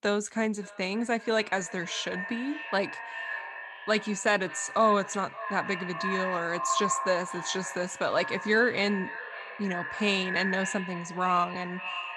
those kinds of things, I feel like, as there should be. Like, like you said, it's, oh, it's not that big of a deal, or it's just this, it's just this. But like, if you're in, you know, pain and know something's wrong and